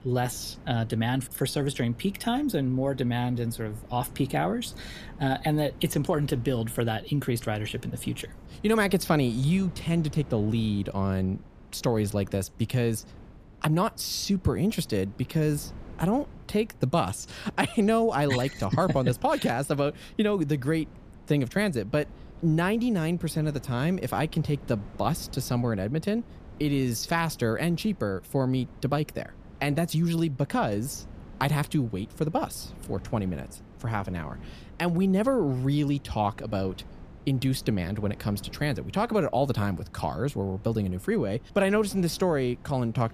less uh, demand for service during peak times and more demand in sort of off peak hours, uh, and that it's important to build for that increased ridership in the future. You know, Mac, it's funny. You tend to take the lead on stories like this because I'm not super interested because I don't take the bus i know i like to harp on this podcast about you know the great thing of transit but 99% of the time if i can take the bus to somewhere in edmonton it is faster and cheaper for me to bike there and that's usually because i'd have to wait for the bus for 20 minutes for half an hour and we never really talk about induced demand when it comes to transit we talk about it all the time with cars where we're building a new freeway but i noticed in this story colin